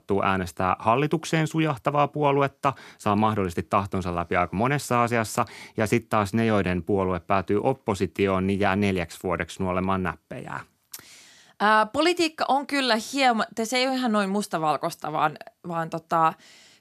äänestää hallitukseen sujahtavaa puoluetta, saa mahdollisesti tahtonsa läpi aika monessa asiassa ja sitten taas ne, joiden puolue päätyy oppositioon, niin jää neljäksi vuodeksi nuolemaan näppeää. Politiikka on kyllä hieman, se ei ole ihan noin mustavalkoista, vaan, vaan tota,